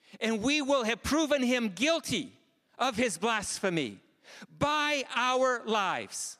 And we will have proven him guilty of his blasphemy by our lives.